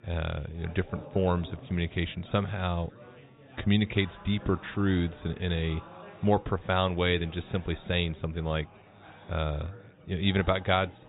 you know, different forms of communication somehow communicates deeper truths in, in a more profound way than just simply saying something like uh, you know, even about God's